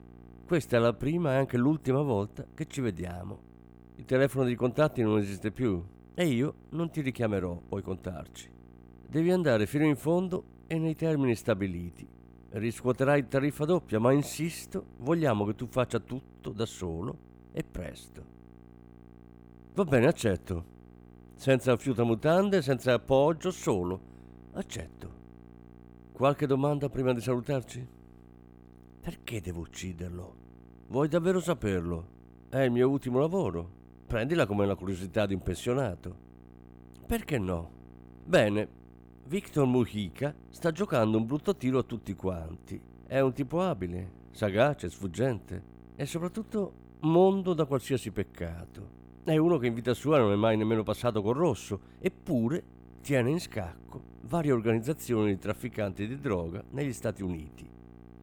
Questa è la prima e anche l'ultima volta che ci vediamo. Il telefono di contatti non esiste più e io non ti richiamerò, puoi contarci. Devi andare fino in fondo e nei termini stabiliti. Riscuoterai tariffa doppia, ma insisto, vogliamo che tu faccia tutto da solo e presto. Va bene, accetto. Senza fiuta mutande, senza appoggio, solo. Accetto. Qualche domanda prima di salutarci? Perché devo ucciderlo? Vuoi davvero saperlo? È il mio ultimo lavoro. Prendila come la curiosità di un pensionato. Perché no? Bene, Victor Mujica sta giocando un brutto tiro a tutti quanti. È un tipo abile, sagace, sfuggente. E soprattutto mondo da qualsiasi peccato. È uno che in vita sua non è mai nemmeno passato col rosso, eppure tiene in scacco varie organizzazioni di trafficanti di droga negli Stati Uniti.